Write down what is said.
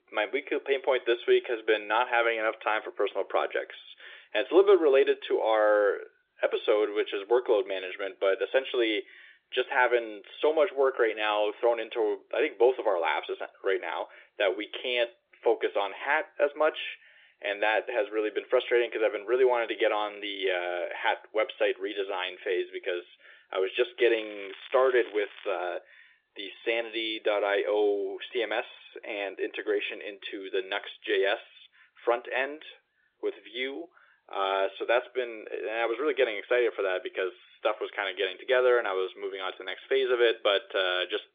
my weekly pain point this week has been not having enough time for personal projects, and it's a little bit related to our episode, which is workload management. But essentially, just having so much work right now thrown into, I think, both of our laps right now that we can't focus on hat as much. And that has really been frustrating because I've been really wanting to get on the uh, HAT website redesign phase because I was just getting started with uh, the sanity.io CMS and integration into the Nux.js front end with Vue. Uh, so that's been, and I was really getting excited for that because stuff was kind of getting together and I was moving on to the next phase of it, but uh, just